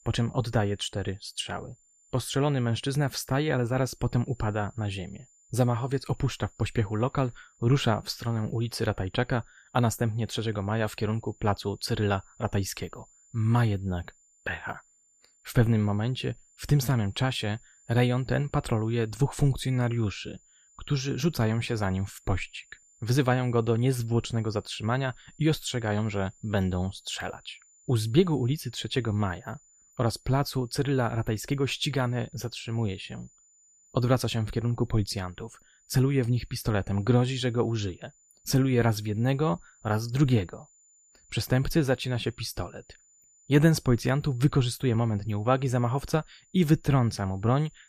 po czym oddaje cztery strzały. Postrzelony mężczyzna wstaje, ale zaraz potem upada na ziemię. Zamachowiec opuszcza w pośpiechu lokal, rusza w stronę ulicy Ratajczaka, a następnie 3 maja w kierunku placu Cyryla Ratajskiego. Ma jednak pecha. W pewnym momencie, w tym samym czasie, rejon ten patroluje dwóch funkcjonariuszy, którzy rzucają się za nim w pościg. Wzywają go do niezwłocznego zatrzymania i ostrzegają, że będą strzelać. U zbiegu ulicy 3 Maja oraz placu Cyryla Ratajskiego ścigany zatrzymuje się. Odwraca się w kierunku policjantów. Celuje w nich pistoletem. Grozi, że go użyje. Celuje raz w jednego, raz w drugiego. Przestępcy zacina się pistolet. Jeden z policjantów wykorzystuje moment nieuwagi zamachowca i wytrąca mu broń,